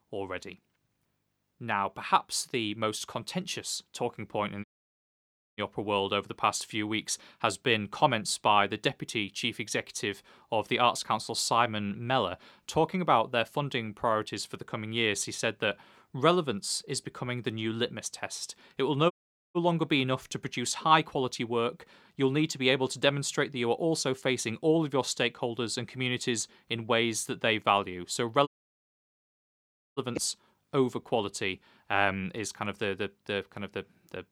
already. Now, perhaps the most contentious talking point in the opera world over the past few weeks has been comments by the Deputy Chief Executive of the Arts Council, Simon Meller. Talking about their funding priorities for the coming years, he said that relevance is becoming the new litmus test. It will no longer be enough to produce high quality work. You'll need to be able to demonstrate that you are also facing all of your stakeholders and communities in ways that they value. So, relevance over quality. Um, is kind of the the, the kind of the, the